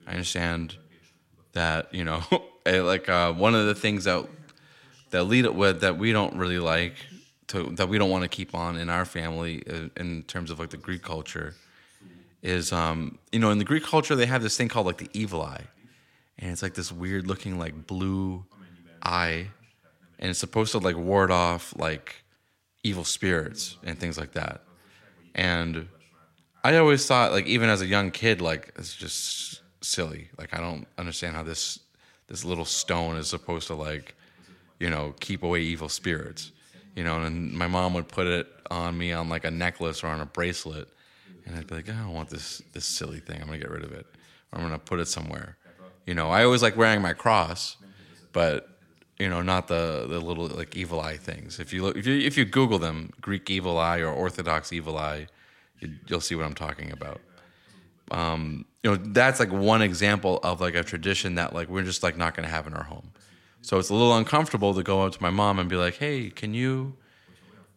I understand that you know like uh, one of the things that that lead it with that we don't really like to that we don't want to keep on in our family in, in terms of like the Greek culture is um you know in the Greek culture they have this thing called like the evil eye, and it's like this weird looking like blue eye, and it's supposed to like ward off like evil spirits and things like that and i always thought like even as a young kid like it's just s- silly like i don't understand how this this little stone is supposed to like you know keep away evil spirits mm-hmm. you know and, and my mom would put it on me on like a necklace or on a bracelet and i'd be like i don't want this this silly thing i'm gonna get rid of it or i'm gonna put it somewhere you know i always like wearing my cross but you know not the, the little like evil eye things if you look if you, if you google them greek evil eye or orthodox evil eye You'll see what I'm talking about. Um, you know, that's like one example of like a tradition that like we're just like not going to have in our home. So it's a little uncomfortable to go up to my mom and be like, "Hey, can you,